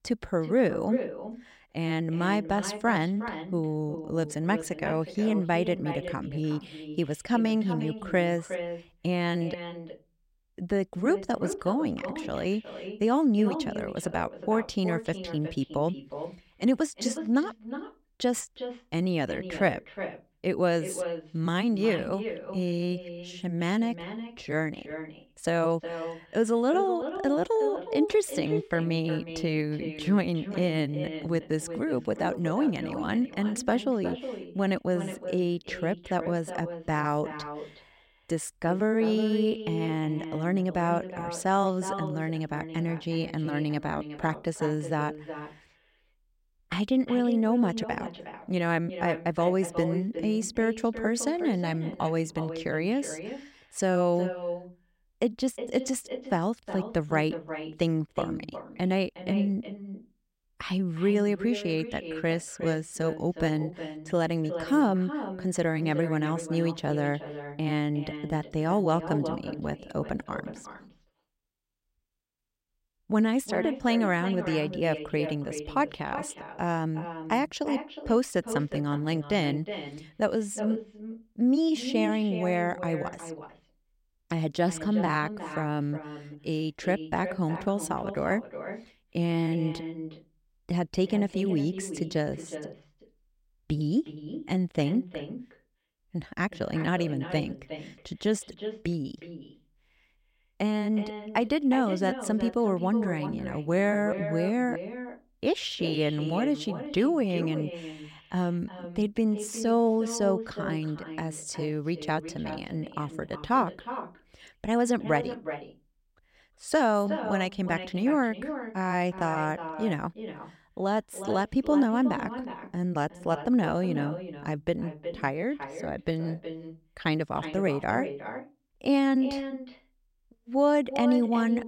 to Peru and my best friend who lives in Mexico he invited me to come he he was coming he knew chris and the group that was going actually they all knew each other it was about 14 or 15 people and it was just not just any other trip it was mind you a shamanic journey so it was a little a little interesting for me to join in with this group without knowing anyone and especially when it was a trip that was about discovery and learning about ourselves and learning about energy and learning about practices that I didn't really know much about. You know, I'm I, I've always been a spiritual person and I'm always been curious. So it just it just felt like the right thing for me and i and i really appreciate that chris was so open to letting me come considering everyone else knew each other and that they all welcomed me with open arms when i started playing around with the idea of creating this podcast um, i actually posted something on linkedin that was m- me sharing where i was i had just come back from a trip back home to el salvador and it had taken a few weeks to just be and think and actually not even think to just be and i did know that some people were wondering you know where where is she and what is she doing and um, they'd been so so kind as to reach out to me and offer to talk but i wasn't ready so when i came back to new york i thought you know let's let people know i'm back and let's let them know you know i've been tired so i've been kind of off the radar and would anyone